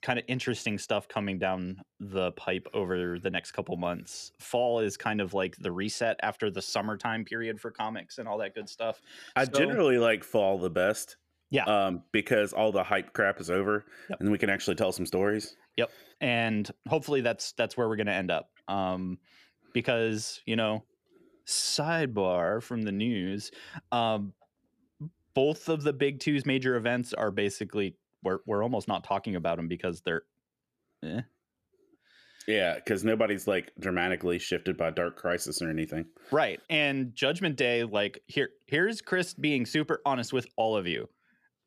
kind of interesting stuff coming down the pipe over the next couple months fall is kind of like the reset after the summertime period for comics and all that good stuff i so... generally like fall the best yeah. Um, because all the hype crap is over yep. and we can actually tell some stories yep and hopefully that's that's where we're gonna end up um, because you know sidebar from the news um, both of the big two's major events are basically we're we're almost not talking about them because they're eh. yeah because nobody's like dramatically shifted by dark crisis or anything right and judgment day like here here's chris being super honest with all of you